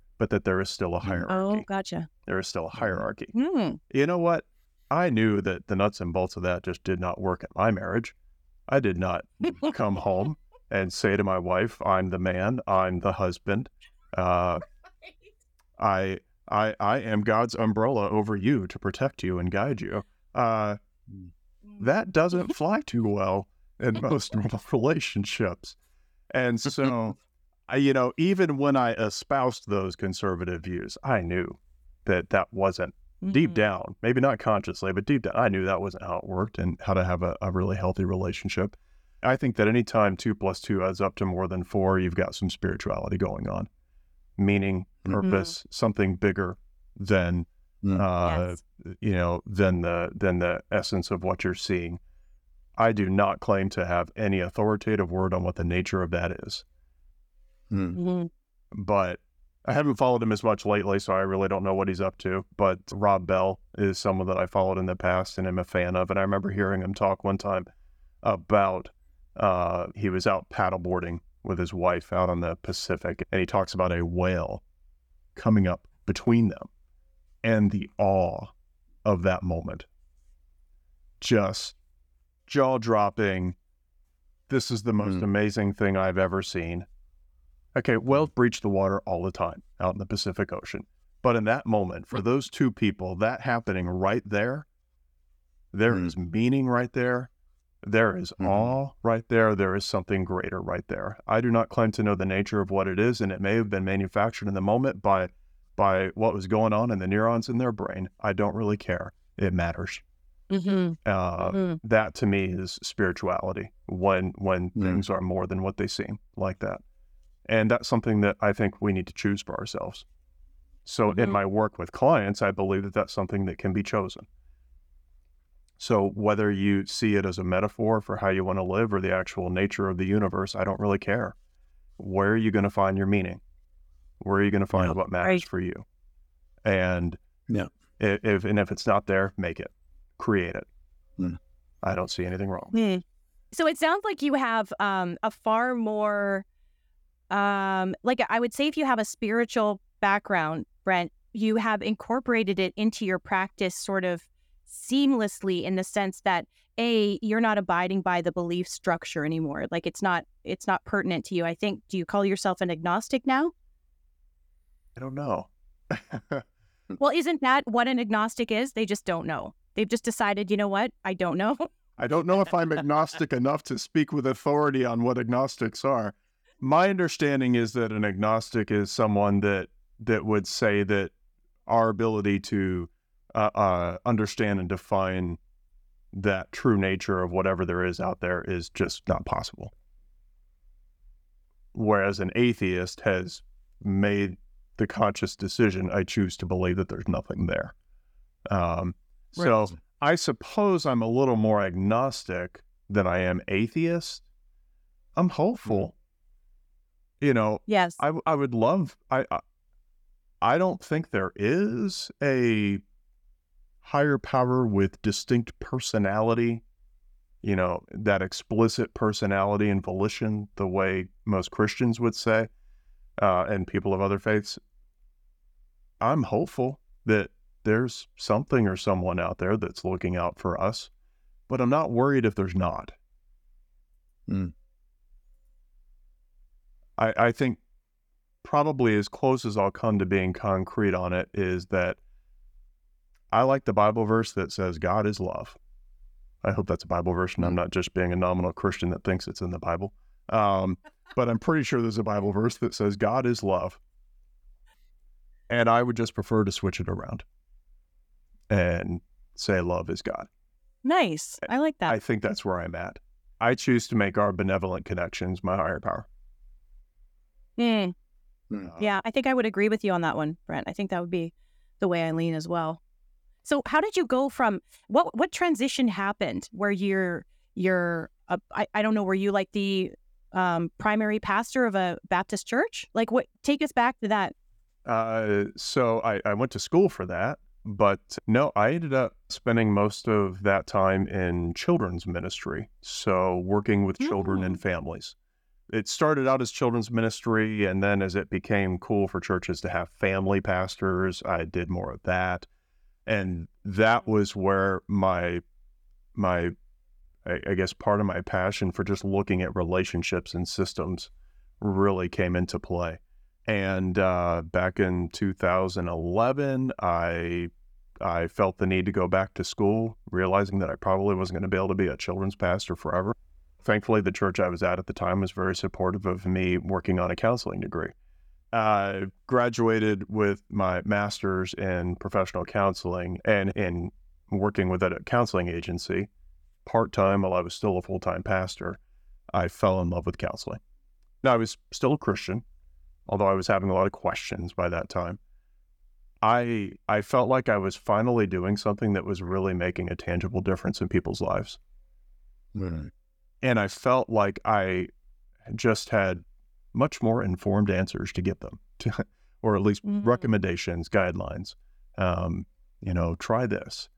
but that there is still a hierarchy. Oh, gotcha! There is still a hierarchy. Mm-hmm. You know what? I knew that the nuts and bolts of that just did not work at my marriage. I did not come home and say to my wife, "I'm the man. I'm the husband. Uh, I I I am God's umbrella over you to protect you and guide you." Uh, that doesn't fly too well in most relationships, and so. you know even when i espoused those conservative views i knew that that wasn't mm-hmm. deep down maybe not consciously but deep down i knew that was how it worked and how to have a, a really healthy relationship i think that anytime two plus two adds up to more than four you've got some spirituality going on meaning mm-hmm. purpose something bigger than mm. uh, yes. you know than the than the essence of what you're seeing i do not claim to have any authoritative word on what the nature of that is Mm-hmm. But I haven't followed him as much lately, so I really don't know what he's up to. But Rob Bell is someone that I followed in the past and i am a fan of. And I remember hearing him talk one time about uh, he was out paddleboarding with his wife out on the Pacific. And he talks about a whale coming up between them and the awe of that moment. Just jaw dropping. This is the most mm-hmm. amazing thing I've ever seen. Okay, well, breached the water all the time out in the Pacific Ocean. But in that moment, for those two people, that happening right there, there mm-hmm. is meaning right there. There is mm-hmm. awe right there. There is something greater right there. I do not claim to know the nature of what it is, and it may have been manufactured in the moment by, by what was going on in the neurons in their brain. I don't really care. It matters. Mm-hmm. Uh, mm-hmm. That to me is spirituality when, when mm-hmm. things are more than what they seem like that. And that's something that I think we need to choose for ourselves. So mm-hmm. in my work with clients, I believe that that's something that can be chosen. So whether you see it as a metaphor for how you want to live or the actual nature of the universe, I don't really care. Where are you going to find your meaning? Where are you going to find yeah. what matters right. for you? And yeah, if, if and if it's not there, make it, create it. Mm. I don't see anything wrong. Mm. So it sounds like you have um, a far more um, like i would say if you have a spiritual background brent you have incorporated it into your practice sort of seamlessly in the sense that a you're not abiding by the belief structure anymore like it's not it's not pertinent to you i think do you call yourself an agnostic now i don't know well isn't that what an agnostic is they just don't know they've just decided you know what i don't know i don't know if i'm agnostic enough to speak with authority on what agnostics are my understanding is that an agnostic is someone that, that would say that our ability to uh, uh, understand and define that true nature of whatever there is out there is just not possible. Whereas an atheist has made the conscious decision, I choose to believe that there's nothing there. Um, right. So I suppose I'm a little more agnostic than I am atheist. I'm hopeful. You know, yes. I, I would love. I, I I don't think there is a higher power with distinct personality. You know that explicit personality and volition, the way most Christians would say, uh, and people of other faiths. I'm hopeful that there's something or someone out there that's looking out for us, but I'm not worried if there's not. Hmm. I, I think probably as close as I'll come to being concrete on it is that I like the Bible verse that says God is love. I hope that's a Bible verse and mm-hmm. I'm not just being a nominal Christian that thinks it's in the Bible. Um, but I'm pretty sure there's a Bible verse that says God is love. And I would just prefer to switch it around and say love is God. Nice. I, I like that. I think that's where I'm at. I choose to make our benevolent connections my higher power. Mm. Uh, yeah i think i would agree with you on that one brent i think that would be the way i lean as well so how did you go from what What transition happened where you're you're uh, I, I don't know were you like the um, primary pastor of a baptist church like what take us back to that uh, so I, I went to school for that but no i ended up spending most of that time in children's ministry so working with children oh. and families it started out as children's ministry, and then as it became cool for churches to have family pastors, I did more of that, and that was where my my I guess part of my passion for just looking at relationships and systems really came into play. And uh, back in 2011, I I felt the need to go back to school, realizing that I probably wasn't going to be able to be a children's pastor forever. Thankfully, the church I was at at the time was very supportive of me working on a counseling degree. I graduated with my master's in professional counseling and in working with a counseling agency part- time while I was still a full-time pastor, I fell in love with counseling. Now, I was still a Christian, although I was having a lot of questions by that time i I felt like I was finally doing something that was really making a tangible difference in people's lives right and i felt like i just had much more informed answers to get them to, or at least mm-hmm. recommendations guidelines um, you know try this